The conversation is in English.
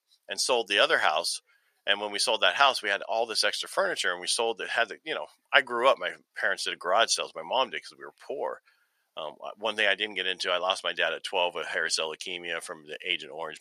and sold the other house and when we sold that house, we had all this extra furniture, and we sold it. Had the, you know, I grew up. My parents did a garage sales. My mom did because we were poor. Um, one thing I didn't get into, I lost my dad at twelve with hair cell leukemia from the Agent